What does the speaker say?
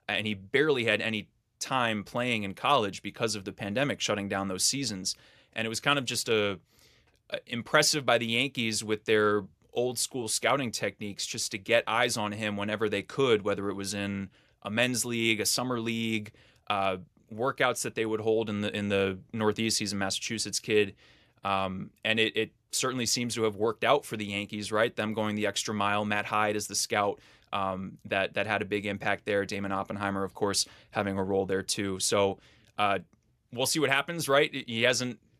And he barely had any time playing in college because of the pandemic shutting down those seasons. And it was kind of just a, impressive by the yankees with their old school scouting techniques just to get eyes on him whenever they could whether it was in a men's league a summer league uh workouts that they would hold in the in the northeast season massachusetts kid um and it, it certainly seems to have worked out for the yankees right them going the extra mile matt hyde is the scout um that that had a big impact there damon oppenheimer of course having a role there too so uh we'll see what happens right he hasn't